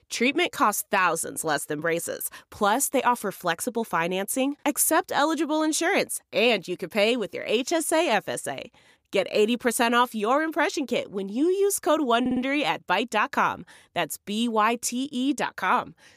Treatment costs thousands less than braces, plus they offer flexible financing, accept eligible insurance, and you can pay with your HSA/FSA. Get 80% off your impression kit when you use code WONDERY at bite.com. That's BYTE.com. That's B Y T E.com.